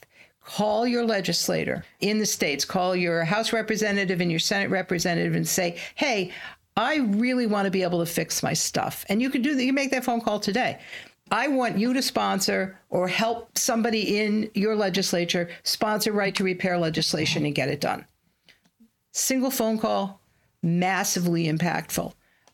call your legislator in the states, call your House representative and your Senate representative and say, Hey, I really want to be able to fix my stuff. And you can do that, you make that phone call today. I want you to sponsor or help somebody in your legislature sponsor right to repair legislation and get it done. Single phone call, massively impactful,